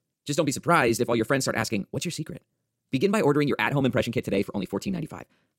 just don't be surprised if all your friends start asking what's your secret begin by ordering your at-home impression kit today for only